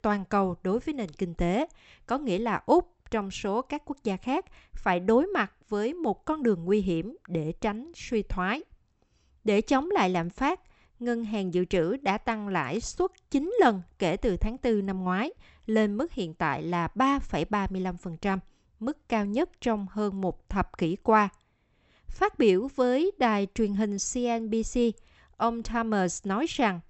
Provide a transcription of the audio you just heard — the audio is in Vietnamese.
toàn cầu đối với nền kinh tế có nghĩa là Úc trong số các quốc gia khác phải đối mặt với một con đường nguy hiểm để tránh suy thoái. Để chống lại lạm phát, ngân hàng dự trữ đã tăng lãi suất 9 lần kể từ tháng 4 năm ngoái lên mức hiện tại là 3,35% mức cao nhất trong hơn một thập kỷ qua. Phát biểu với đài truyền hình CNBC, ông thomas nói rằng